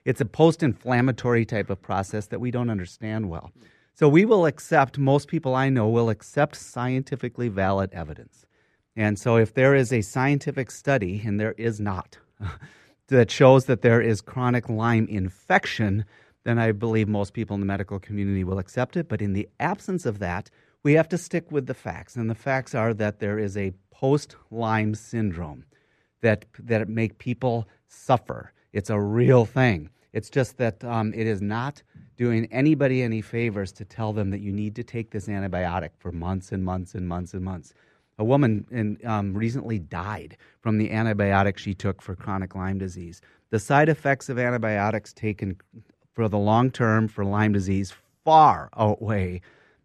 It's a post inflammatory type of process that we don't understand well so we will accept most people i know will accept scientifically valid evidence and so if there is a scientific study and there is not that shows that there is chronic lyme infection then i believe most people in the medical community will accept it but in the absence of that we have to stick with the facts and the facts are that there is a post-lyme syndrome that, that make people suffer it's a real thing it's just that um, it is not Doing anybody any favors to tell them that you need to take this antibiotic for months and months and months and months. A woman in, um, recently died from the antibiotic she took for chronic Lyme disease. The side effects of antibiotics taken for the long term for Lyme disease far outweigh